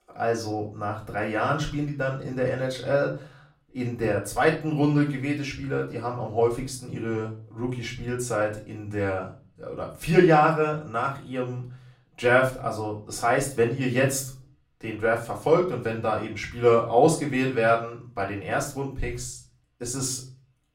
also, nach drei Jahren spielen die dann in der NHL. In der zweiten Runde gewählte Spieler, die haben am häufigsten ihre Rookie-Spielzeit in der oder vier Jahre nach ihrem Draft. Also das heißt, wenn ihr jetzt den Draft verfolgt und wenn da eben Spieler ausgewählt werden, bei den Erstrunden Picks ist es